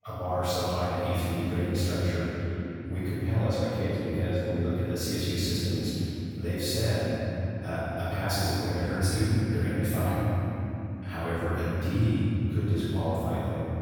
a bar so high in A through D grading structure, we could penalize our kids because when we look at the CSU systems, they've said uh, a pass isn't going to hurt a student. They're going to be fine. However, a D could disqualify them.